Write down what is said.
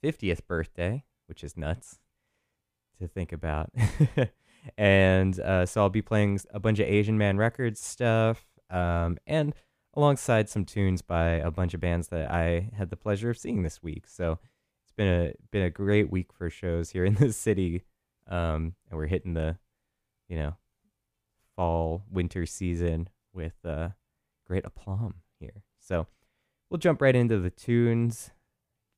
fiftieth birthday, which is nuts to think about. and uh, so I'll be playing a bunch of Asian Man Records stuff, um, and alongside some tunes by a bunch of bands that I had the pleasure of seeing this week. So it's been a been a great week for shows here in this city. Um, and we're hitting the, you know, fall winter season with a uh, great aplomb here. So we'll jump right into the tunes